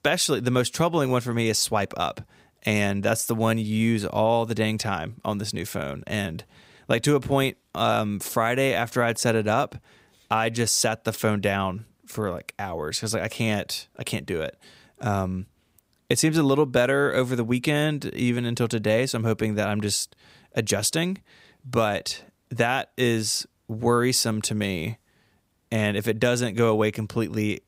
the most troubling one for me is swipe up. And that's the one you use all the dang time on this new phone. And like to a point, um, Friday after I'd set it up, I just sat the phone down for like hours. Cause like, I can't, I can't do it. Um, it seems a little better over the weekend, even until today. So I'm hoping that I'm just adjusting. But that is worrisome to me. And if it doesn't go away completely,